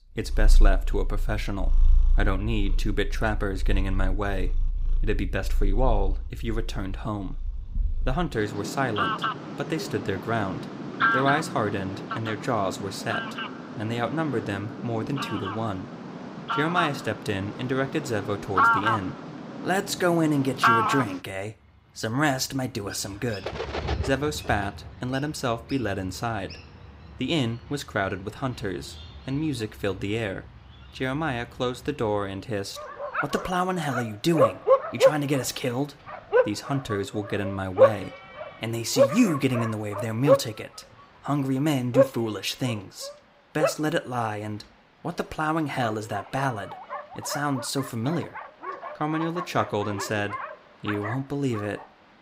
it's best left to a professional. I don't need two bit trappers getting in my way. It'd be best for you all if you returned home. The hunters were silent, but they stood their ground. Their eyes hardened and their jaws were set, and they outnumbered them more than two to one. Jeremiah stepped in and directed Zevo towards the inn. Let's go in and get you a drink, eh? Some rest might do us some good. Zevo spat and let himself be led inside. The inn was crowded with hunters, and music filled the air. Jeremiah closed the door and hissed, What the plowing hell are you doing? You trying to get us killed? These hunters will get in my way. And they see you getting in the way of their meal ticket. Hungry men do foolish things. Best let it lie, and What the plowing hell is that ballad? It sounds so familiar. Carmagnola chuckled and said, You won't believe it.